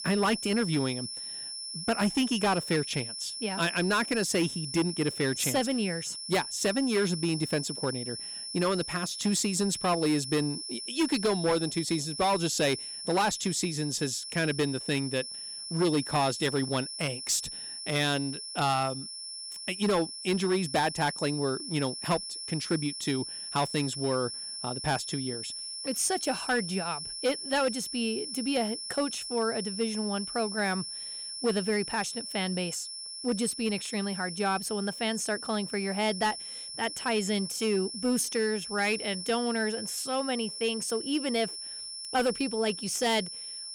I liked interviewing him. But I think he got a fair chance. Yeah, I, I'm not going to say he didn't get a fair chance. Seven years. Yeah, seven years of being defensive coordinator. You know, in the past two seasons, probably has been. You could go more than two seasons, but I'll just say the last two seasons has kind of been the thing that really caused everyone angst. And um, you know, injuries, bad tackling were you know helped contribute to how things were uh, the past two years. It's such a hard job. It that would just be to be a coach for a Division One program with a very passionate fan base would just be an extremely hard job. So when the fans start calling for your head, that that ties into boosters, right? And donors and so many things. So even if other people, like you said,